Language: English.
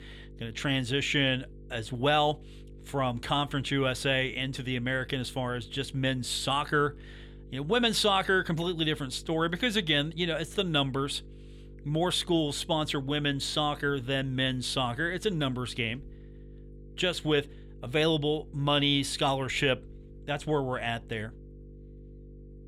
going to transition as well from Conference USA into the American. As far as just men's soccer, you know, women's soccer, completely different story. Because again, you know, it's the numbers. More schools sponsor women's soccer than men's soccer. It's a numbers game, just with available money, scholarship. That's where we're at there.